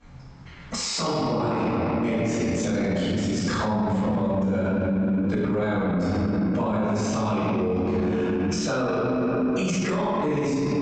subway exits and entrances come from under the ground by the sidewalk. So he's got these